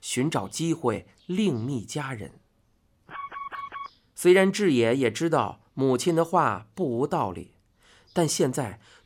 寻找机会另觅佳人。虽然智野也知道母亲的话不无道理，但现在